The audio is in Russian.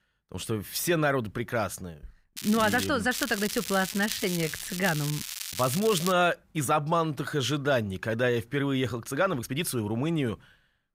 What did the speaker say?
что все народы прекрасны. Ну а и... за, что, за что тогда теплое отношение к цыганам? Возможно, из-за обманутых ожиданий. Когда я впервые ехал к цыганам в экспедицию в Румынию,